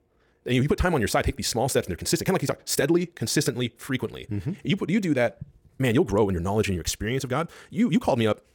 And you put time on your side, take these small steps and they're consistent. Kind of like he's talking steadily, consistently, frequently mm-hmm. you put, do you do that, man, you'll grow in your knowledge and your experience of God. You, you called me up